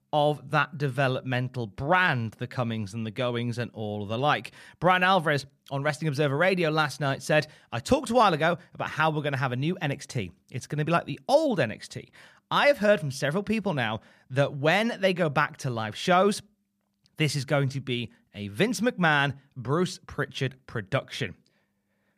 Of that developmental brand, the comings and the goings and all of the like. Brian Alvarez on Resting Observer Radio last night said, I talked a while ago about how we're going to have a new NXT. It's going to be like the old NXT. I have heard from several people now that when they go back to live shows, this is going to be a Vince McMahon, Bruce Pritchard production.